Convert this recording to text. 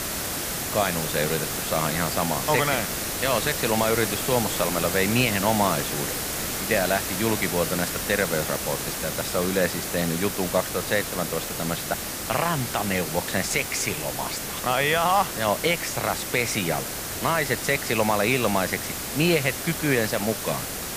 Kainuuseen yritetty saada ihan samaa. Onko Seksi, näin? Joo, yritys Suomussalmella vei miehen omaisuuden. Idea lähti julkivuotoa näistä terveysraportista ja tässä on yleisesti tehnyt jutun 2017 tämmöisestä rantaneuvoksen seksilomasta. Ai jaha. Joo, extra special naiset seksilomalle ilmaiseksi, miehet kykyjensä mukaan.